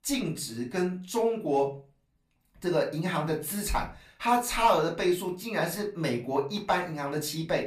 净值跟中国这个银行的资产，它差额的倍数竟然是美国一般银行的七倍